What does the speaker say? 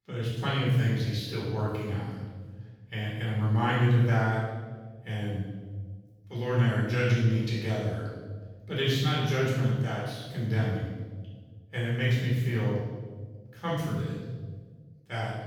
but there's plenty of things He's still working on, mm-hmm. and, and I'm reminded of that. And the Lord and I are judging me together, mm-hmm. but it's not judgment that's condemning, mm-hmm. and it makes me feel comforted that.